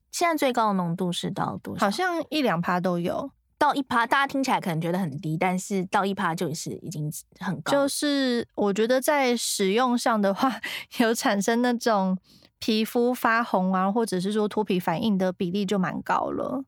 现在最高的浓度是到多少？好像一两趴都有，到一趴大家听起来可能觉得很低，但是到一趴就是已经很高。就是我觉得在使用上的话，有产生那种皮肤发红啊，或者是说脱皮反应的比例就蛮高